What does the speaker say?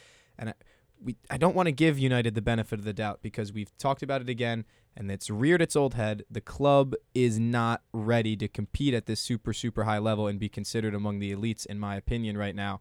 And I, we, i don't want to give united the benefit of the doubt because we've talked about it again and it's reared its old head the club is not ready to compete at this super super high level and be considered among the elites in my opinion right now